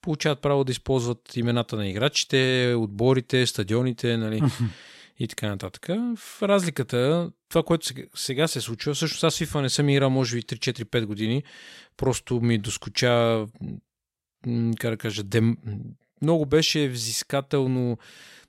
получават право да използват имената на играчите, отборите, стадионите нали, uh-huh. и така нататък. В разликата това, което сега се случва, също аз FIFA не съм играл, може би, 3-4-5 години. Просто ми доскоча, как да кажа, дем... много беше взискателно.